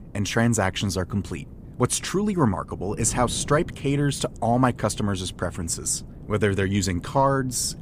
and transactions are complete. What's truly remarkable is how Stripe caters to all my customers' preferences. Whether they're using cards,